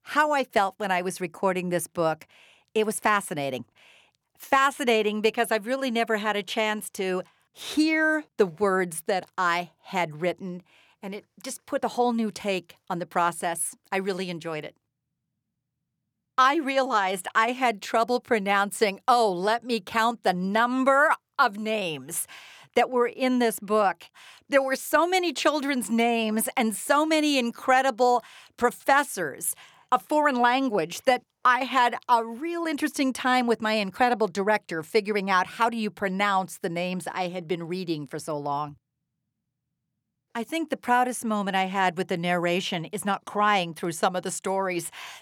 how I felt when I was recording this book, it was fascinating. Fascinating because I've really never had a chance to hear the words that I had written and it just put a whole new take on the process I really enjoyed it I realized I had trouble pronouncing oh let me count the number of names that were in this book there were so many children's names and so many incredible professors a foreign language that i had a real interesting time with my incredible director figuring out how do you pronounce the names i had been reading for so long i think the proudest moment i had with the narration is not crying through some of the stories